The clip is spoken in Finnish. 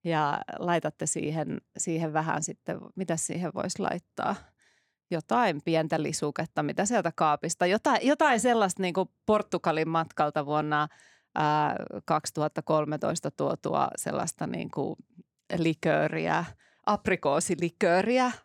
ja laitatte siihen siihen vähän sitten mitä siihen voisi laittaa. Jotain pientä lisuketta, mitä sieltä kaapista. Jotain jotain sellaista niin kuin portugalin matkalta vuonna ää, 2013 tuotua sellaista niinku likööriä, aprikoosilikööriä.